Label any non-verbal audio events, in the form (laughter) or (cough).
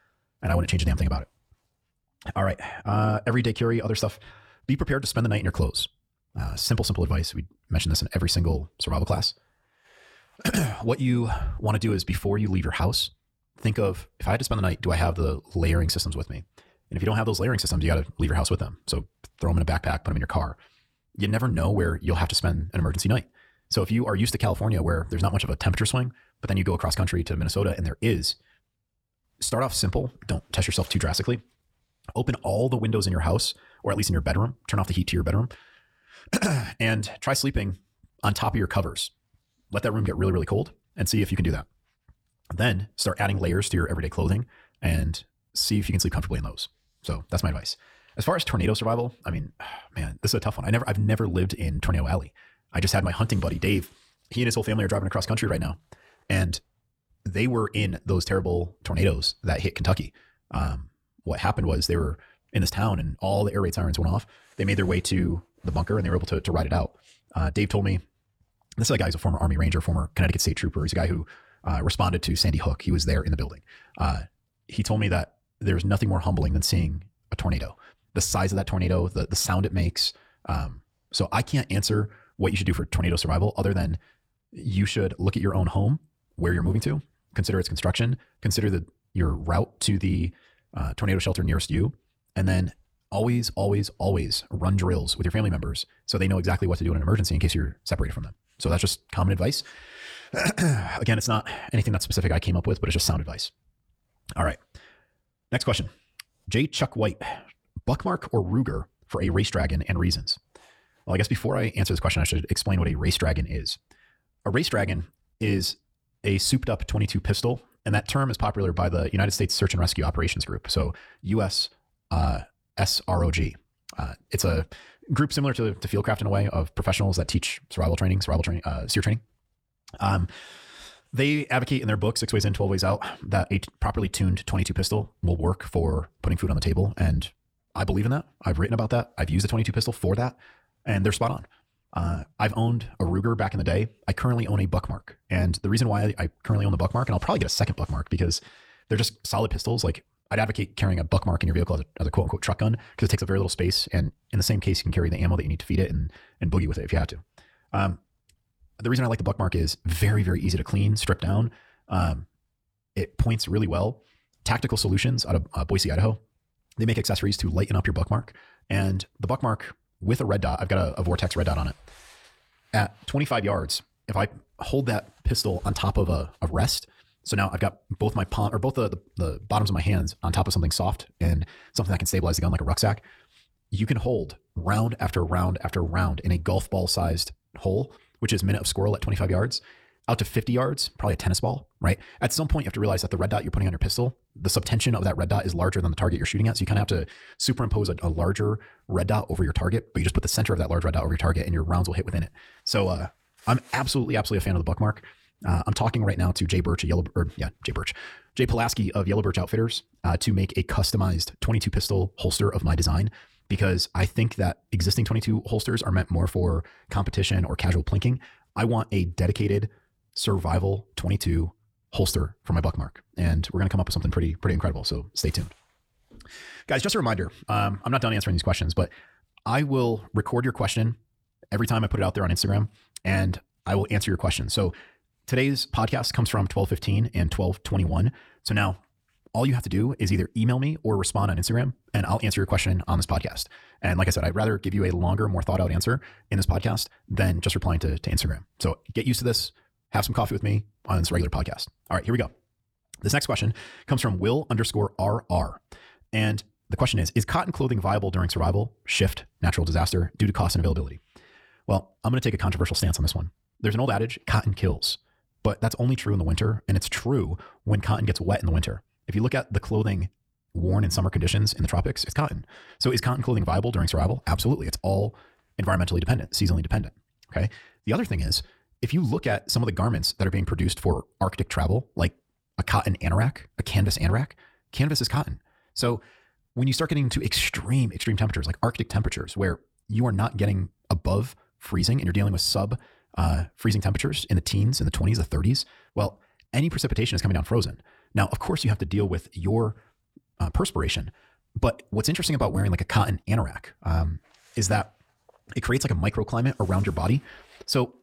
And I wouldn't change a damn thing about it. All right, uh, everyday carry, other stuff. Be prepared to spend the night in your clothes. Uh, simple, simple advice. We mention this in every single survival class. (clears throat) what you want to do is before you leave your house, think of if I had to spend the night, do I have the layering systems with me? And if you don't have those layering systems, you got to leave your house with them. So throw them in a backpack, put them in your car. You never know where you'll have to spend an emergency night. So if you are used to California where there's not much of a temperature swing, but then you go across country to Minnesota and there is, start off simple. Don't test yourself too drastically. Open all the windows in your house, or at least in your bedroom. Turn off the heat to your bedroom (clears throat) and try sleeping on top of your covers. Let that room get really, really cold and see if you can do that. Then start adding layers to your everyday clothing and see if you can sleep comfortably in those. So that's my advice. As far as tornado survival, I mean, man, this is a tough one. I never, I've never lived in tornado alley. I just had my hunting buddy, Dave, he and his whole family are driving across country right now. And they were in those terrible tornadoes that hit Kentucky. Um, what happened was they were in this town and all the air raid sirens went off. They made their way to the bunker and they were able to, to ride it out. Uh, Dave told me, this is a guy who's a former Army Ranger, former Connecticut State Trooper. He's a guy who uh, responded to Sandy Hook. He was there in the building. Uh, he told me that there's nothing more humbling than seeing a tornado the size of that tornado, the, the sound it makes. Um, so I can't answer what you should do for tornado survival other than you should look at your own home, where you're moving to, consider its construction consider the your route to the uh, tornado shelter nearest you and then always always always run drills with your family members so they know exactly what to do in an emergency in case you're separated from them. So that's just common advice. (clears throat) Again, it's not anything that's specific I came up with, but it's just sound advice. All right. next question. Jay Chuck White. Buckmark or Ruger for a race dragon and reasons? Well, I guess before I answer this question, I should explain what a race dragon is. A race dragon is a souped up 22 pistol, and that term is popular by the United States Search and Rescue Operations Group. So, US uh, S R O G. Uh, it's a group similar to, to Fieldcraft in a way of professionals that teach. Survival training, survival training, uh, sear training. Um, they advocate in their book, Six Ways In, 12 Ways Out, that a t- properly tuned 22 pistol will work for putting food on the table. And I believe in that. I've written about that. I've used the 22 pistol for that. And they're spot on. Uh, I've owned a Ruger back in the day. I currently own a Buckmark. And the reason why I, I Currently own the Buckmark, and I'll probably get a second Buckmark because they're just solid pistols. Like I'd advocate carrying a Buckmark in your vehicle as a as a quote unquote truck gun because it takes a very little space, and in the same case, you can carry the ammo that you need to feed it and and boogie with it if you had to. Um, the reason I like the Buckmark is very very easy to clean, strip down. Um, it points really well. Tactical Solutions out of uh, Boise, Idaho. They make accessories to lighten up your bookmark And the buckmark with a red dot, I've got a, a Vortex red dot on it. At 25 yards, if I hold that pistol on top of a, a rest, so now I've got both my palm or both the, the, the bottoms of my hands on top of something soft and something that can stabilize the gun like a rucksack, you can hold round after round after round in a golf ball sized hole which is minute of squirrel at 25 yards out to 50 yards probably a tennis ball right at some point you have to realize that the red dot you're putting on your pistol the subtension of that red dot is larger than the target you're shooting at so you kind of have to superimpose a, a larger red dot over your target but you just put the center of that large red dot over your target and your rounds will hit within it so uh I'm absolutely, absolutely a fan of the Buckmark. Uh, I'm talking right now to Jay Birch, a Yellow or yeah, Jay Birch, Jay Pulaski of Yellow Birch Outfitters, uh, to make a customized 22 pistol holster of my design because I think that existing 22 holsters are meant more for competition or casual plinking. I want a dedicated survival 22 holster for my Buckmark and we're going to come up with something pretty pretty incredible so stay tuned guys just a reminder um, i'm not done answering these questions but i will record your question every time i put it out there on instagram and i will answer your questions so today's podcast comes from 1215 and 1221 so now all you have to do is either email me or respond on instagram and i'll answer your question on this podcast and like i said i'd rather give you a longer more thought out answer in this podcast than just replying to, to instagram so get used to this have some coffee with me on this regular podcast all right here we go this next question comes from will underscore r r and the question is is cotton clothing viable during survival shift natural disaster due to cost and availability well, I'm going to take a controversial stance on this one. There's an old adage cotton kills, but that's only true in the winter. And it's true when cotton gets wet in the winter. If you look at the clothing worn in summer conditions in the tropics, it's cotton. So is cotton clothing viable during survival? Absolutely. It's all environmentally dependent, seasonally dependent. Okay. The other thing is if you look at some of the garments that are being produced for Arctic travel, like a cotton anorak, a canvas anorak. Canvas is cotton. So when you start getting to extreme, extreme temperatures, like Arctic temperatures, where you are not getting above freezing and you're dealing with sub uh, freezing temperatures in the teens, in the 20s, the 30s, well, any precipitation is coming down frozen. Now, of course, you have to deal with your uh, perspiration. But what's interesting about wearing like a cotton anorak um, is that it creates like a microclimate around your body. So,